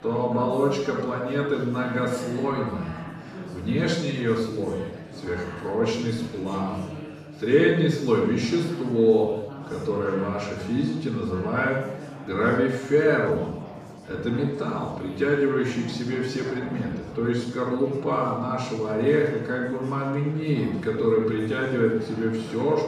оболочка планеты многослойная. Внешний ее слой — сверхпрочный сплав. Средний слой — вещество, которое ваши физики называют гравиферумом. Это металл, притягивающий к себе все предметы. То есть скорлупа нашего ореха как бы магнит, который притягивает к себе все,